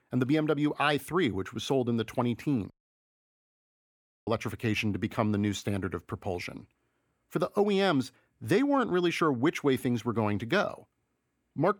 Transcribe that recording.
and the BMW i3, which was sold in the 20 teens. electrification to become the new standard of propulsion. For the OEMs, they weren't really sure which way things were going to go. Mark